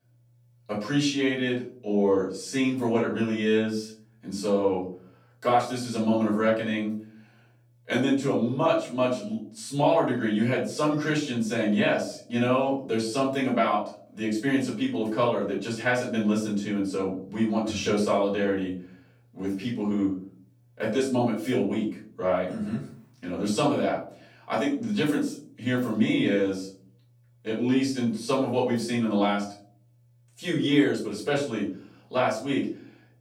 appreciated or seen for what it really is and so gosh this is a moment of reckoning and then to a much much smaller degree you had some christians saying yes you know there's something about the experience of people of color that just hasn't been listened to and so we want to show solidarity with people who at this moment feel weak right mm-hmm you know there's some of that i think the difference here for me is at least in some of what we've seen in the last few years but especially last week